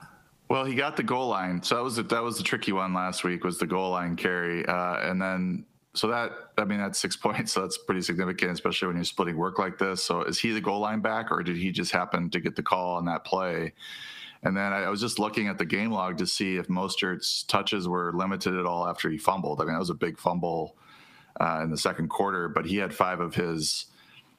Well, he got the goal line. So that was, the, that was the tricky one last week was the goal line carry. Uh, and then, so that, I mean, that's six points. So that's pretty significant, especially when you're splitting work like this. So is he the goal line back or did he just happen to get the call on that play? and then i was just looking at the game log to see if mostert's touches were limited at all after he fumbled i mean that was a big fumble uh, in the second quarter but he had five of his